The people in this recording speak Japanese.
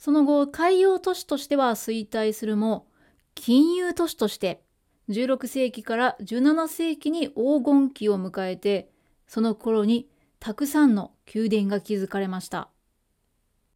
その後海洋都市としては衰退するも金融都市として16世紀から17世紀に黄金期を迎えてその頃にたくさんの宮殿が築かれました